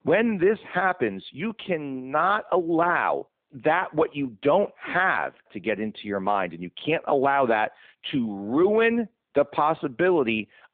When this happens, you cannot allow that what you don't have to get into your mind, and you can't allow that to ruin. The possibility